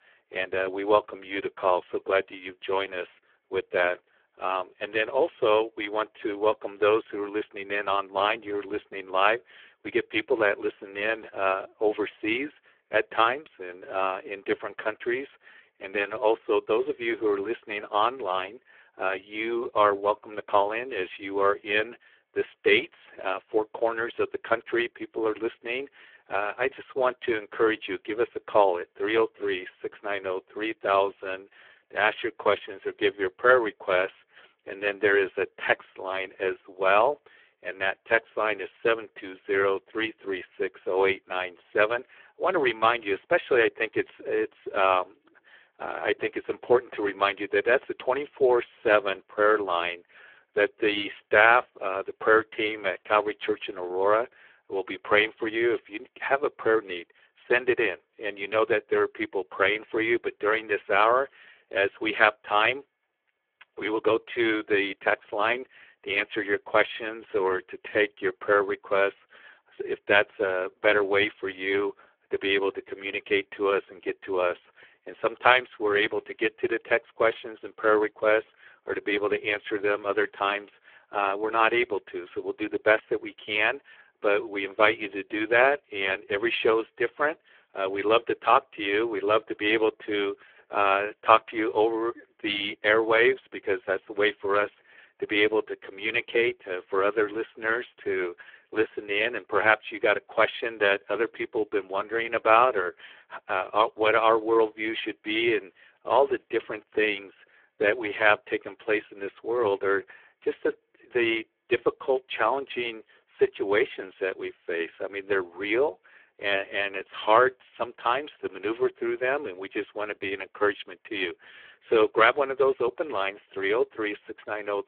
And uh, we welcome you to call. So glad that you've joined us with that. Um, and then also, we want to welcome those who are listening in online. You're listening live. We get people that listen in uh, overseas at times and uh, in different countries. And then also, those of you who are listening online, uh, you are welcome to call in as you are in the states uh, four corners of the country people are listening uh, i just want to encourage you give us a call at 303-690-3000 to ask your questions or give your prayer requests and then there is a text line as well and that text line is 720-336-0897 i want to remind you especially i think it's it's um uh, I think it's important to remind you that that's a 24 7 prayer line that the staff, uh, the prayer team at Calvary Church in Aurora will be praying for you. If you have a prayer need, send it in. And you know that there are people praying for you. But during this hour, as we have time, we will go to the text line to answer your questions or to take your prayer requests. So if that's a better way for you to be able to communicate to us and get to us. And sometimes we're able to get to the text questions and prayer requests or to be able to answer them. Other times uh, we're not able to. So we'll do the best that we can, but we invite you to do that. And every show is different. Uh, we love to talk to you, we love to be able to uh, talk to you over the airwaves because that's the way for us. To be able to communicate uh, for other listeners to listen in, and perhaps you got a question that other people have been wondering about or uh, what our worldview should be and all the different things that we have taken place in this world or just the the difficult challenging situations that we face i mean they're real and and it's hard sometimes to maneuver through them, and we just want to be an encouragement to you. So grab one of those open lines, three zero three six nine zero